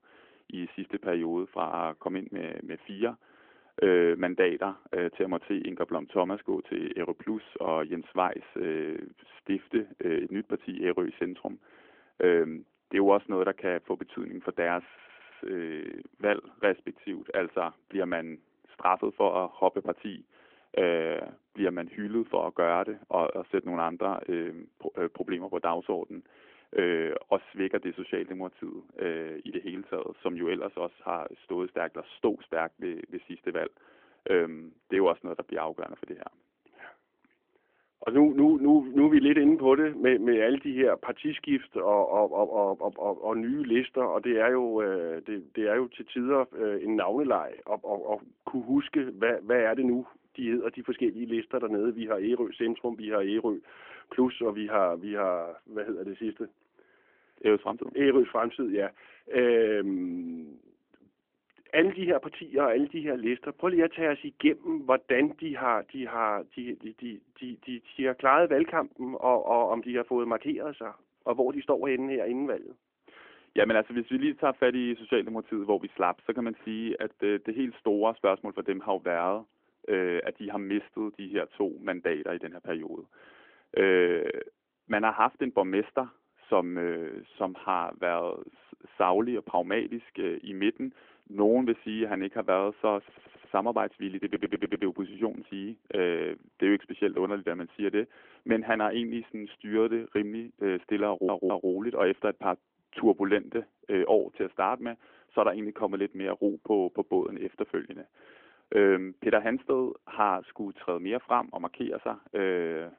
i sidste periode fra at komme ind med, med fire mandater øh, til at måtte se Inger Blom Thomas gå til Ærø og Jens Weis øh, stifte øh, et nyt parti, Aero i Centrum. Øh, det er jo også noget, der kan få betydning for deres øh, valg respektivt. Altså bliver man straffet for at hoppe parti? Øh, bliver man hyldet for at gøre det og, og sætte nogle andre øh, pro- øh, problemer på dagsordenen? Øh, og svækker det socialdemokratiet øh, i det hele taget, som jo ellers også har stået stærkt og stod stærkt ved, ved sidste valg? Det er jo også noget, der bliver afgørende for det her. Ja. Og nu, nu, nu, nu er vi lidt inde på det med med alle de her partiskift og og og, og, og, og, og, og nye lister, og det er jo det, det er jo til tider en navnelej, at og, og, og kunne huske hvad hvad er det nu? De hedder de forskellige lister dernede. Vi har ERø Centrum, vi har Ery plus og vi har vi har hvad hedder det sidste? Erys fremtid. Erys fremtid, ja. Æm alle de her partier og alle de her lister, prøv lige at tage os igennem, hvordan de har de har, de, de, de, de, de, de har klaret valgkampen, og, og om de har fået markeret sig, og hvor de står henne her inden valget. Jamen altså, hvis vi lige tager fat i socialdemokratiet, hvor vi slap, så kan man sige, at uh, det helt store spørgsmål for dem har jo været, uh, at de har mistet de her to mandater i den her periode. Uh, man har haft en borgmester. Som, øh, som har været savlig og pragmatisk øh, i midten. Nogen vil sige, at han ikke har været så samarbejdsvillig, det vil oppositionen sige. Øh, det er jo ikke specielt underligt, at man siger det. Men han har egentlig sådan styret det rimelig øh, stille og roligt, og efter et par turbulente øh, år til at starte med, så er der egentlig kommet lidt mere ro på, på båden efterfølgende. Øh, Peter Hansted har skulle træde mere frem og markere sig. Øh,